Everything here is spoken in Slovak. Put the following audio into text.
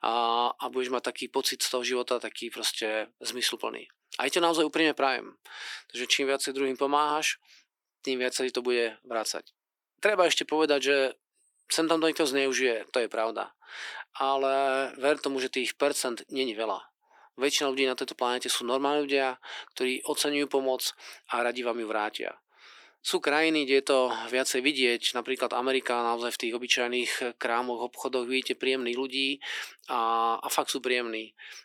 a, a budeš mať taký pocit z toho života, taký proste zmysluplný. A je to naozaj úprimne prajem. Takže čím viac druhým pomáhaš, tým viac sa ti to bude vrácať. Treba ešte povedať, že sem tam to nikto zneužije, to je pravda. Ale ver tomu, že tých percent není veľa. Väčšina ľudí na tejto planete sú normálni ľudia, ktorí oceňujú pomoc a radi vám ju vrátia. Sú krajiny, kde je to viacej vidieť, napríklad Amerika, naozaj v tých obyčajných krámoch, obchodoch vidíte príjemných ľudí a, a, fakt sú príjemní.